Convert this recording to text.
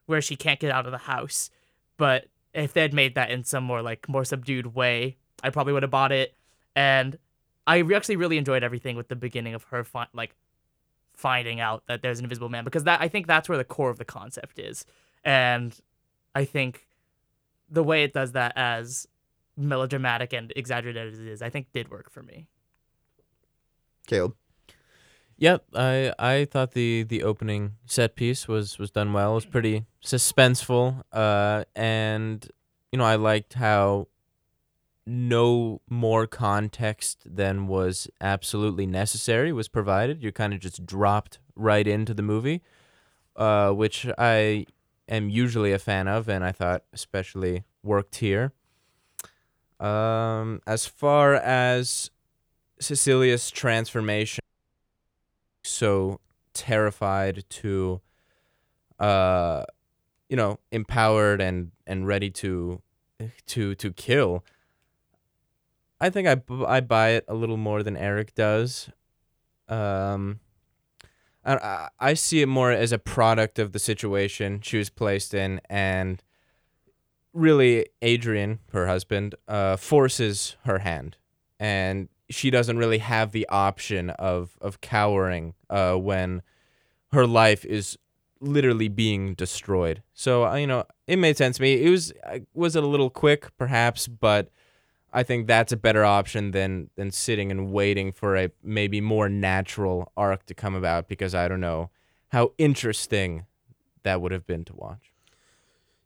where she can't get out of the house, but if they would made that in some more like more subdued way, I probably would have bought it. And I actually really enjoyed everything with the beginning of her fi- like finding out that there's an invisible man because that I think that's where the core of the concept is. And I think the way it does that, as melodramatic and exaggerated as it is, I think did work for me. Caleb. Yep, I, I thought the, the opening set piece was was done well. It was pretty suspenseful. Uh, and, you know, I liked how no more context than was absolutely necessary was provided. You kind of just dropped right into the movie, uh, which I am usually a fan of, and I thought especially worked here. Um, as far as. Cecilia's transformation so terrified to, uh, you know, empowered and and ready to, to to kill. I think I, I buy it a little more than Eric does. Um, I I see it more as a product of the situation she was placed in, and really, Adrian, her husband, uh, forces her hand and. She doesn't really have the option of, of cowering uh, when her life is literally being destroyed. So uh, you know, it made sense to me. It was uh, was it a little quick, perhaps, but I think that's a better option than than sitting and waiting for a maybe more natural arc to come about. Because I don't know how interesting that would have been to watch.